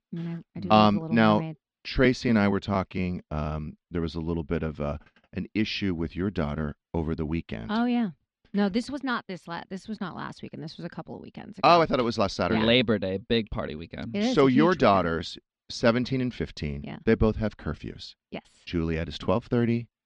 I mean, I do um a little now mermaid. Tracy and I were talking. Um, there was a little bit of uh, an issue with your daughter over the weekend. Oh yeah, no, this was not this. La- this was not last weekend. This was a couple of weekends ago. Oh, I thought it was last Saturday. Yeah. Labor Day, big party weekend. It is so a huge your daughters, seventeen and fifteen. Yeah. they both have curfews. Yes, Juliet is twelve thirty.